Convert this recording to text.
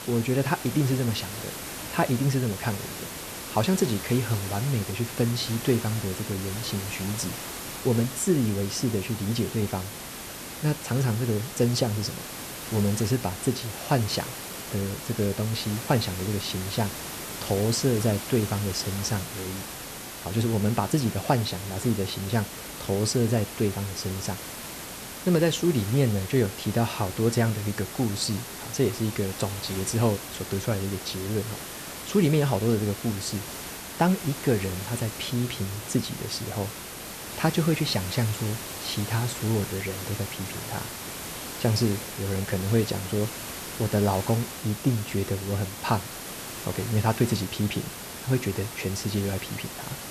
我觉得他一定是这么想的，他一定是这么看我的。好像自己可以很完美的去分析对方的这个言行举止，我们自以为是的去理解对方。那常常这个真相是什么？我们只是把自己幻想的这个东西、幻想的这个形象。投射在对方的身上而已。好，就是我们把自己的幻想、把自己的形象投射在对方的身上。那么在书里面呢，就有提到好多这样的一个故事。好，这也是一个总结之后所得出来的一个结论。哦。书里面有好多的这个故事。当一个人他在批评自己的时候，他就会去想象说，其他所有的人都在批评他。像是有人可能会讲说，我的老公一定觉得我很胖。OK，因为他对自己批评，他会觉得全世界都在批评他